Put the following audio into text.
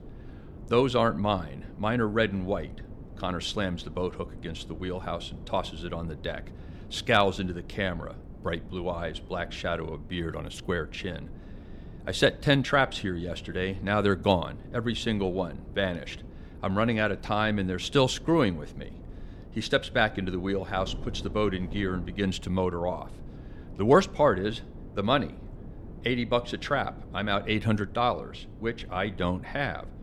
Those aren't mine. Mine are red and white. Connor slams the boat hook against the wheelhouse and tosses it on the deck, scowls into the camera bright blue eyes, black shadow of beard on a square chin. I set ten traps here yesterday. Now they're gone. Every single one vanished. I'm running out of time and they're still screwing with me. He steps back into the wheelhouse, puts the boat in gear, and begins to motor off. The worst part is the money. Eighty bucks a trap. I'm out $800, which I don't have.